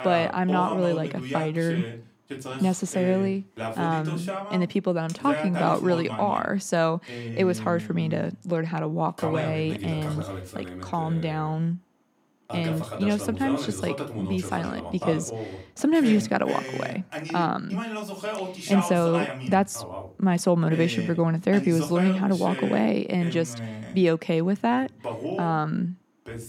But I'm not really like a fighter necessarily. Um, and the people that I'm talking about really are. So it was hard for me to learn how to walk away and like calm down. And you know, sometimes just like be silent because sometimes you just got to walk away. Um, and so that's my sole motivation for going to therapy was learning how to walk away and just be okay with that. Um,